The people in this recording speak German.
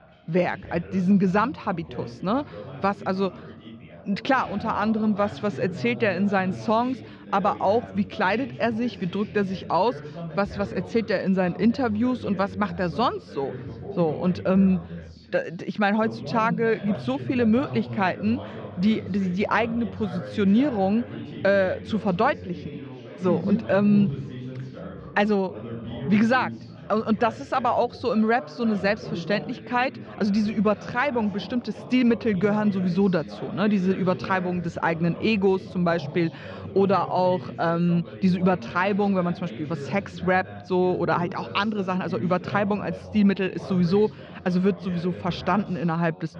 als diesen Gesamthabitus. Ne? was also klar unter anderem was was erzählt er in seinen Songs, aber auch wie kleidet er sich? Wie drückt er sich aus? was, was erzählt er in seinen Interviews und was macht er sonst so? So und ähm, ich meine heutzutage gibt es so viele Möglichkeiten, die, die, die eigene Positionierung äh, zu verdeutlichen so mhm. und ähm, also wie gesagt und, und das ist aber auch so im Rap so eine Selbstverständlichkeit also diese Übertreibung bestimmte Stilmittel gehören sowieso dazu ne diese Übertreibung des eigenen Egos zum Beispiel oder auch ähm, diese Übertreibung wenn man zum Beispiel über Sex rapt so oder halt auch andere Sachen also Übertreibung als Stilmittel ist sowieso also wird sowieso verstanden innerhalb des